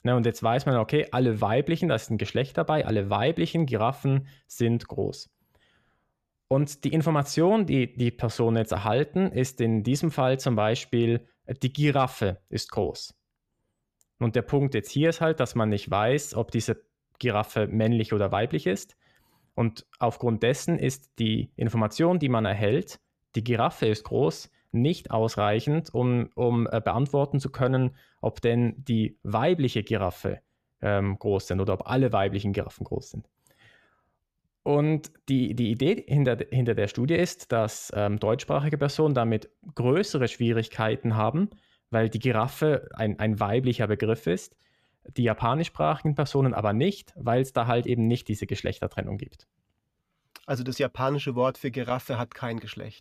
Na, und jetzt weiß man, okay, alle weiblichen, da ist ein Geschlecht dabei, alle weiblichen Giraffen sind groß. Und die Information, die die Person jetzt erhalten, ist in diesem Fall zum Beispiel, die Giraffe ist groß. Und der Punkt jetzt hier ist halt, dass man nicht weiß, ob diese Giraffe männlich oder weiblich ist. Und aufgrund dessen ist die Information, die man erhält, die Giraffe ist groß nicht ausreichend, um, um äh, beantworten zu können, ob denn die weibliche Giraffe ähm, groß sind oder ob alle weiblichen Giraffen groß sind. Und die, die Idee hinter, hinter der Studie ist, dass ähm, deutschsprachige Personen damit größere Schwierigkeiten haben, weil die Giraffe ein, ein weiblicher Begriff ist, die japanischsprachigen Personen aber nicht, weil es da halt eben nicht diese Geschlechtertrennung gibt. Also das japanische Wort für Giraffe hat kein